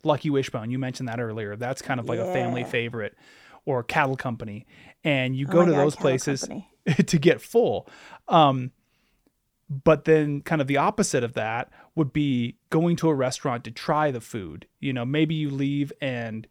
Lucky Wishbone, you mentioned that earlier. That's kind of like yeah. a family favorite or a cattle company, and you oh go to God, those places to get full. Um but then kind of the opposite of that would be going to a restaurant to try the food. You know, maybe you leave and